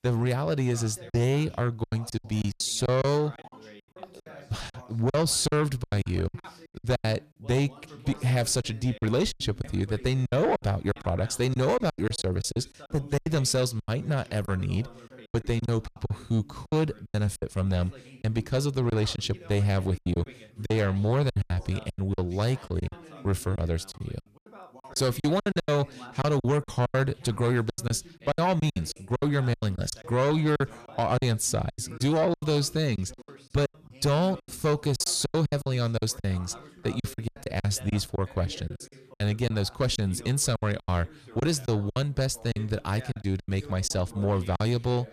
the reality is is they are going to be so well served by you that they have such a deep relationship with you that they know about your products, they know about your services that they themselves might not ever need, but they know people who could benefit from them. And because of the relationship they have with you, they are more than happy and will likely refer others to you. So if you want to know how to work hard to grow your business, by all means, grow your mailing list, grow your audience size, do all of those things, but don't focus so heavily on those things. That you forget to ask these four questions. And again, those questions in summary are What is the one best thing that I can do to make myself more valuable